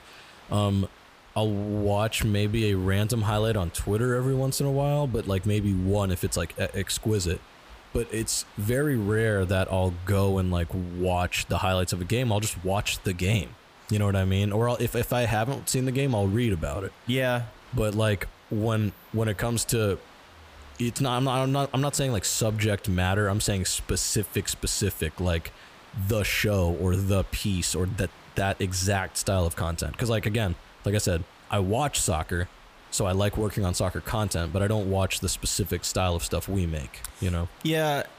Um, I'll watch maybe a random highlight on Twitter every once in a while, but like maybe one if it's like exquisite. But it's very rare that I'll go and like watch the highlights of a game, I'll just watch the game you know what i mean or I'll, if if i haven't seen the game i'll read about it yeah but like when when it comes to it's not i'm not i'm not i'm not saying like subject matter i'm saying specific specific like the show or the piece or that that exact style of content cuz like again like i said i watch soccer so i like working on soccer content but i don't watch the specific style of stuff we make you know yeah